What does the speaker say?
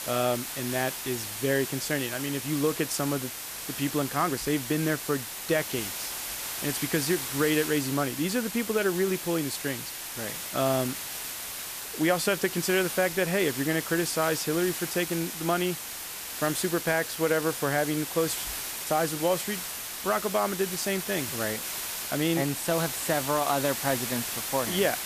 um, and that is very concerning I mean if you look at some of the the people in Congress they've been there for decades and it's because they're great at raising money these are the people that are really pulling the strings right um, we also have to consider the fact that, hey, if you're going to criticize Hillary for taking the money from super PACs, whatever, for having close ties with Wall Street, Barack Obama did the same thing. Right. I mean, and so have several other presidents before him. Yeah.